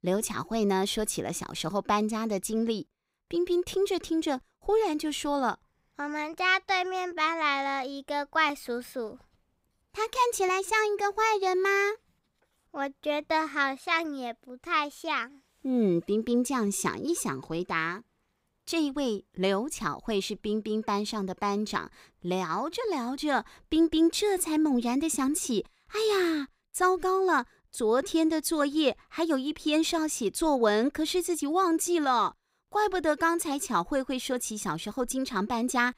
刘巧慧呢说起了小时候搬家的经历，冰冰听着听着，忽然就说了：“我们家对面搬来了一个怪叔叔，他看起来像一个坏人吗？我觉得好像也不太像。”嗯，冰冰这样想一想回答。这一位刘巧慧是冰冰班上的班长。聊着聊着，冰冰这才猛然的想起：“哎呀，糟糕了！昨天的作业还有一篇是要写作文，可是自己忘记了。怪不得刚才巧慧会说起小时候经常搬家